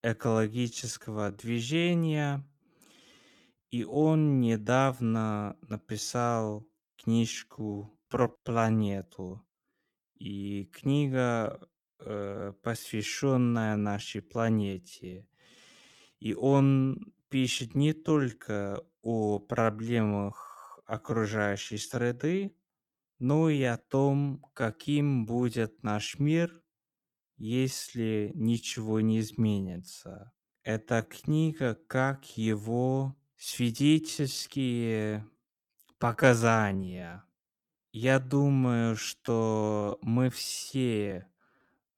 экологического движения, и он недавно написал книжку про планету, и книга, посвященная нашей планете. И он пишет не только о проблемах окружающей среды, но и о том, каким будет наш мир, если ничего не изменится эта книга как его свидетельские показания. Я думаю, что мы все э,